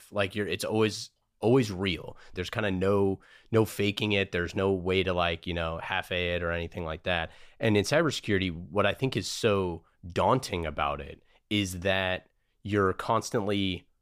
like you're it's always always real there's kind of no no faking it there's no way to like you know half it or anything like that and in cybersecurity what i think is so daunting about it is that you're constantly